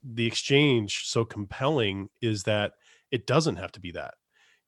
the exchange so compelling is that it doesn't have to be that